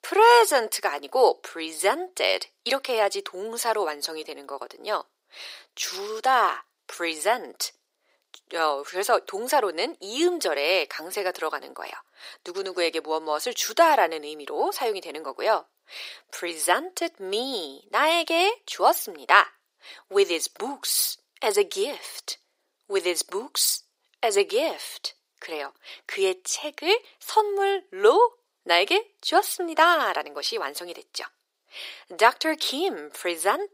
present가 아니고 presented. 이렇게 해야지 동사로 완성이 되는 거거든요. 주다, present. 그래서 동사로는 이음절에 강세가 들어가는 거예요. 누구누구에게 무엇 무엇을 주다라는 의미로 사용이 되는 거고요. presented me, 나에게 주었습니다. With his, books as a gift. with his books as a gift. 그래요. 그의 책을 선물로 나에게 주었습니다. 라는 것이 완성이 됐죠. Dr. Kim